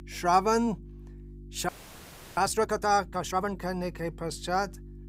श्रवण शास्त्र कथा का श्रवण करने के पश्चात